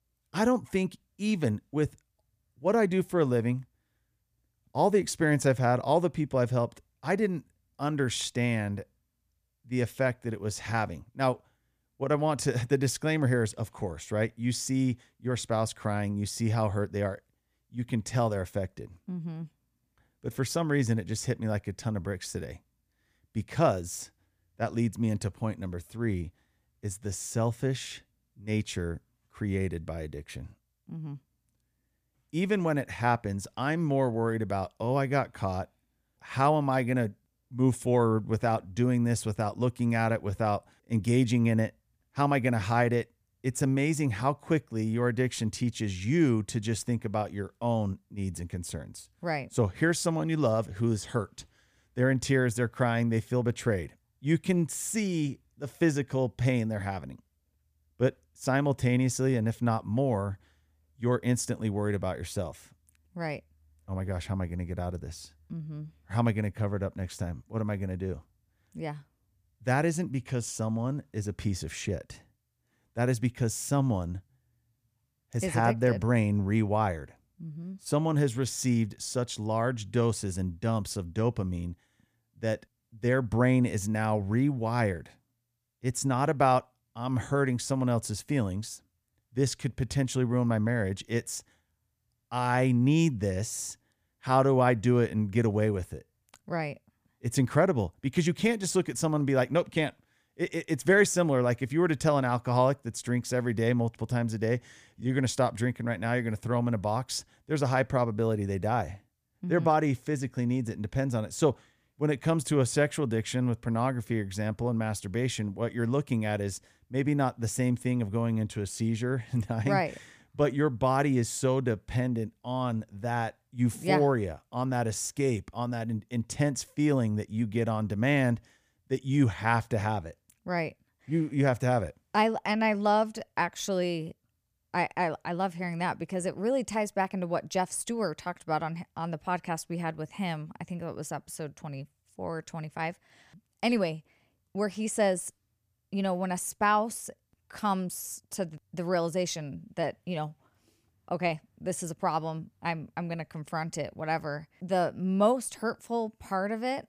I don't think even with what I do for a living, all the experience I've had, all the people I've helped, I didn't understand the effect that it was having. Now, what I want to the disclaimer here is of course, right? You see your spouse crying, you see how hurt they are, you can tell they're affected. Mm-hmm. But for some reason, it just hit me like a ton of bricks today. Because that leads me into point number three, is the selfish nature created by addiction. Mm-hmm. Even when it happens, I'm more worried about, oh, I got caught. How am I gonna move forward without doing this, without looking at it, without engaging in it? how am i going to hide it it's amazing how quickly your addiction teaches you to just think about your own needs and concerns right so here's someone you love who is hurt they're in tears they're crying they feel betrayed you can see the physical pain they're having but simultaneously and if not more you're instantly worried about yourself right oh my gosh how am i going to get out of this mhm how am i going to cover it up next time what am i going to do yeah that isn't because someone is a piece of shit. That is because someone has had addicted. their brain rewired. Mm-hmm. Someone has received such large doses and dumps of dopamine that their brain is now rewired. It's not about, I'm hurting someone else's feelings. This could potentially ruin my marriage. It's, I need this. How do I do it and get away with it? Right. It's incredible because you can't just look at someone and be like, "Nope, can't." It, it, it's very similar. Like if you were to tell an alcoholic that drinks every day, multiple times a day, you're going to stop drinking right now. You're going to throw them in a box. There's a high probability they die. Mm-hmm. Their body physically needs it and depends on it. So, when it comes to a sexual addiction with pornography, example, and masturbation, what you're looking at is maybe not the same thing of going into a seizure and dying. Right. But your body is so dependent on that euphoria, yeah. on that escape, on that in, intense feeling that you get on demand that you have to have it. Right. You you have to have it. I And I loved actually, I, I, I love hearing that because it really ties back into what Jeff Stewart talked about on on the podcast we had with him. I think it was episode 24, 25. Anyway, where he says, you know, when a spouse, comes to the realization that you know okay this is a problem i'm i'm going to confront it whatever the most hurtful part of it